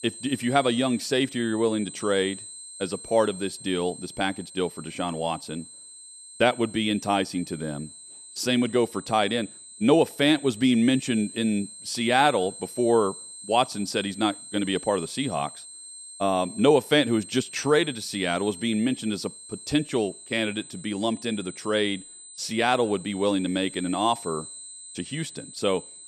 if if you have a young safety or you're willing to trade. As a part of this deal, this package deal for Deshaun Watson, that would be enticing to them. Same would go for tight end. Noah Fant was being mentioned in Seattle before Watson said he's not going to be a part of the Seahawks. Um, Noah Fant, who was just traded to Seattle, was being mentioned as a potential candidate to be lumped into the trade Seattle would be willing to make in an offer to Houston. So